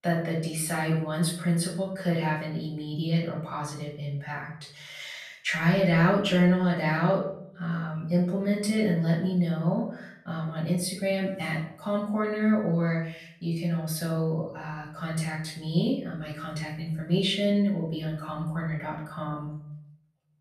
that the decide once principle could have an immediate or positive impact? Try it out, journal it out. Um, implement it and let me know um, on Instagram at Calm Corner, or you can also uh, contact me. Uh, my contact information will be on calmcorner.com.